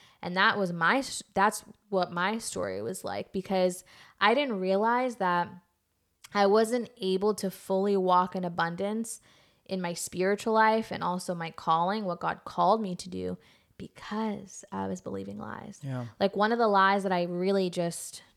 and that was my that's what my story was like because i didn't realize that i wasn't able to fully walk in abundance in my spiritual life and also my calling what god called me to do because i was believing lies yeah. like one of the lies that i really just